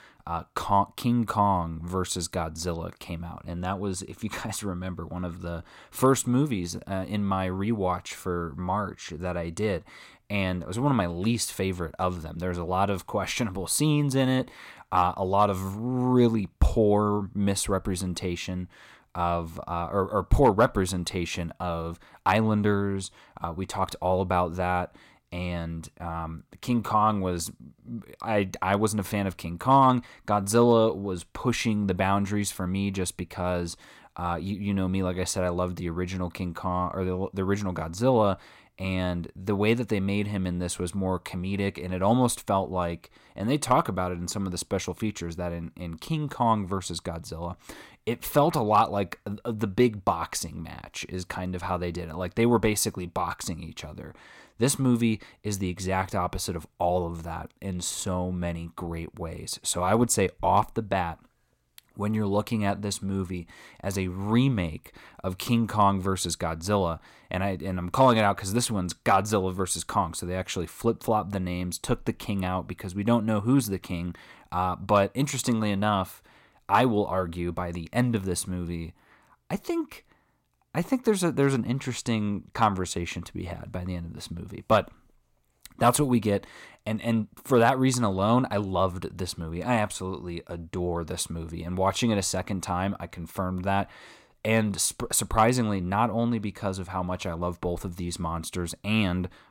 uh, King Kong versus Godzilla came out and that was if you guys remember one of the first movies uh, in my rewatch for March that I did and it was one of my least favorite of them there's a lot of questionable scenes in it uh, a lot of really poor misrepresentation. Of uh, or, or poor representation of islanders. Uh, we talked all about that. And um, King Kong was, I, I wasn't a fan of King Kong. Godzilla was pushing the boundaries for me just because, uh, you, you know, me, like I said, I loved the original King Kong or the, the original Godzilla. And the way that they made him in this was more comedic, and it almost felt like, and they talk about it in some of the special features that in, in King Kong versus Godzilla, it felt a lot like the big boxing match is kind of how they did it. Like they were basically boxing each other. This movie is the exact opposite of all of that in so many great ways. So I would say, off the bat, when you are looking at this movie as a remake of King Kong versus Godzilla, and I and I am calling it out because this one's Godzilla versus Kong, so they actually flip-flopped the names, took the King out because we don't know who's the King. Uh, but interestingly enough, I will argue by the end of this movie, I think I think there is there is an interesting conversation to be had by the end of this movie, but. That's what we get and and for that reason alone I loved this movie. I absolutely adore this movie. And watching it a second time, I confirmed that and sp- surprisingly not only because of how much I love both of these monsters and